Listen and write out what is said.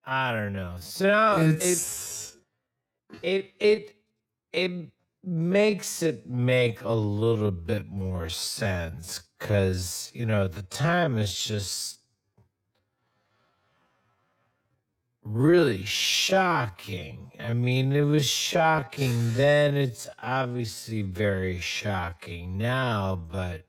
I don't know. So now it's. It, It it it makes it make a little bit more sense because you know at the time it's just really shocking. I mean, it was shocking then. It's obviously very shocking now, but